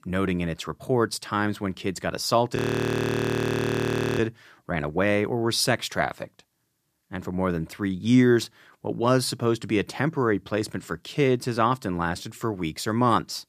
noting in its reports times when kids got assaulted, ran away, or were sex trafficked. And for more than three years, what was supposed to be a temporary placement for kids has often lasted for weeks or months.